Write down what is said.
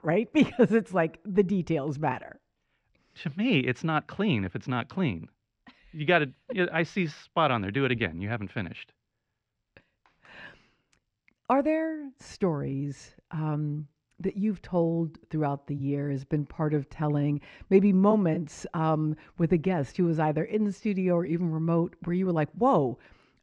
right because it's like the details matter. to me, it's not clean if it's not clean. you gotta, i see spot on there. do it again. you haven't finished. Are there stories um, that you've told throughout the year? Has been part of telling maybe moments um, with a guest who was either in the studio or even remote, where you were like, "Whoa,